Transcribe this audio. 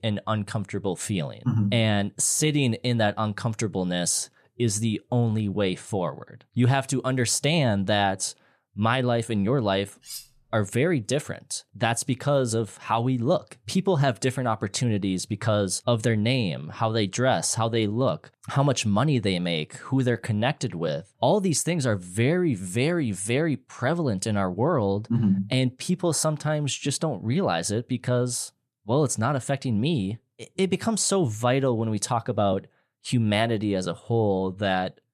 an uncomfortable feeling mm-hmm. and sitting in that uncomfortableness is the only way forward you have to understand that my life and your life are very different. That's because of how we look. People have different opportunities because of their name, how they dress, how they look, how much money they make, who they're connected with. All these things are very, very, very prevalent in our world. Mm-hmm. And people sometimes just don't realize it because, well, it's not affecting me. It becomes so vital when we talk about humanity as a whole that